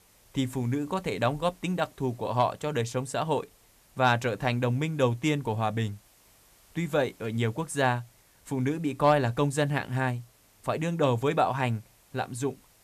thì phụ nữ có thể đóng góp tính đặc thù của họ cho đời sống xã hội và trở thành đồng minh đầu tiên của hòa bình. Tuy vậy, ở nhiều quốc gia, phụ nữ bị coi là công dân hạng hai, phải đương đầu với bạo hành, lạm dụng